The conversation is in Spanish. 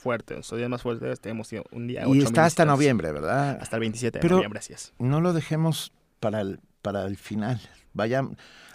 fuerte, en nuestros días más fuerte hemos tenido un día. 8, y está hasta visitas. noviembre, ¿verdad? Hasta el 27 pero de noviembre, así es. No lo dejemos para el, para el final. Vaya,